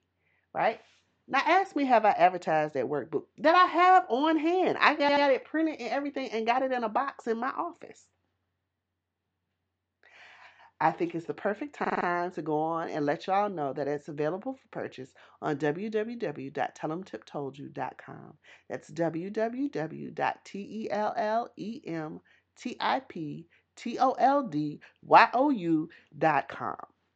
Right? Now, ask me have I advertised that workbook? That I have on hand. I got it printed and everything and got it in a box in my office. I think it's the perfect time to go on and let y'all know that it's available for purchase on com. That's www.t e l l e m t i p t o l d y o u.com.